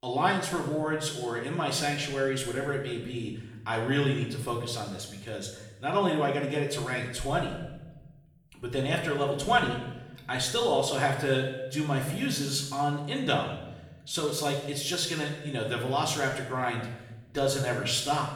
alliance rewards or in my sanctuaries whatever it may be i really need to focus on this because not only do i got to get it to rank 20 but then after level 20 i still also have to do my fuses on indom so it's like it's just gonna you know the velociraptor grind doesn't ever stop.